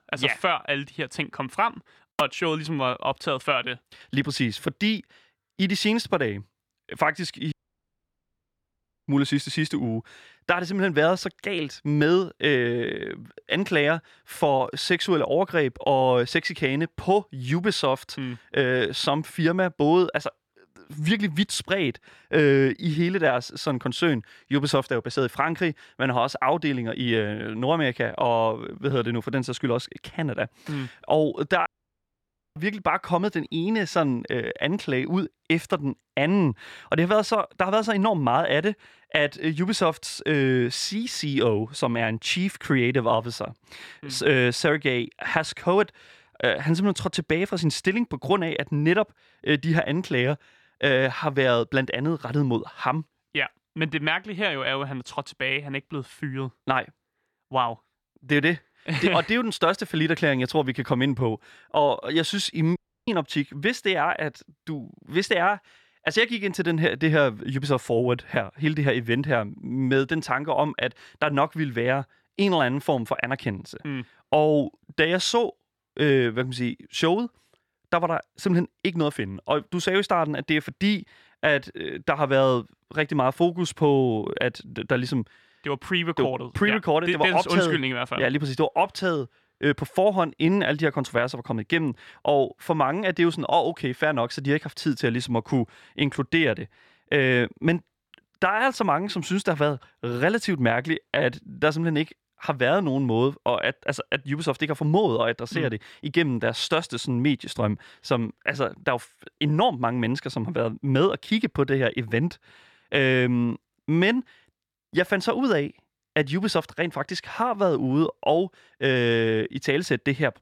altså yeah. før alle de her ting kom frem, og at showet ligesom var optaget før det. Lige præcis. Fordi i de seneste par dage, faktisk i smule sidste sidste uge, der har det simpelthen været så galt med øh, anklager for seksuelle overgreb og sexikane på Ubisoft, mm. øh, som firma både, altså virkelig vidt spredt øh, i hele deres sådan koncern Ubisoft er jo baseret i Frankrig, men har også afdelinger i øh, Nordamerika og hvad hedder det nu for den så skyld også Canada. Mm. Og der der virkelig bare kommet den ene sådan øh, anklage ud efter den anden. Og det har været så der har været så enormt meget af det at øh, Ubisofts øh, CEO som er en chief creative officer mm. s, øh, Sergey Hascoet øh, han simpelthen trådte tilbage fra sin stilling på grund af at netop øh, de her anklager Øh, har været blandt andet rettet mod ham. Ja, men det mærkelige her jo er jo, at han er trådt tilbage, han er ikke blevet fyret. Nej. Wow. Det er jo det. det. Og det er jo den største forlitterklæring, jeg tror, vi kan komme ind på. Og jeg synes i, min optik, hvis det er, at du hvis det er, altså jeg gik ind til den her det her Ubisoft Forward her, hele det her event her med den tanke om, at der nok ville være en eller anden form for anerkendelse. Mm. Og da jeg så, øh, hvad kan man sige, showet der var der simpelthen ikke noget at finde. Og du sagde jo i starten, at det er fordi, at der har været rigtig meget fokus på, at der, der ligesom... Det var pre-recordet. pre Det var, ja. det, det, var det, optaget. Undskyldning i hvert fald. Ja, lige præcis. Det var optaget øh, på forhånd, inden alle de her kontroverser var kommet igennem. Og for mange det er det jo sådan, åh oh, okay, fair nok, så de har ikke haft tid til at, ligesom, at kunne inkludere det. Øh, men der er altså mange, som synes, det har været relativt mærkeligt, at der simpelthen ikke har været nogen måde, og at, altså, at Ubisoft ikke har formået at adressere mm. det igennem deres største sådan mediestrøm, som... Altså, der er jo enormt mange mennesker, som har været med at kigge på det her event. Øhm, men jeg fandt så ud af, at Ubisoft rent faktisk har været ude og øh, i talsæt det her